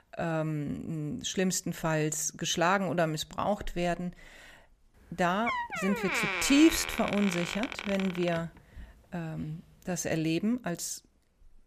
ähm, schlimmstenfalls geschlagen oder missbraucht werden. Da sind wir zutiefst verunsichert, wenn wir ähm, das erleben, als